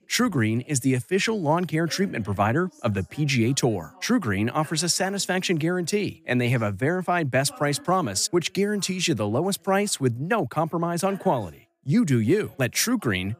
True Green is the official lawn care treatment provider of the PGA Tour. True green offers a satisfaction guarantee, and they have a verified best price promise, which guarantees you the lowest price with no compromise on quality. You do you. Let TrueGreen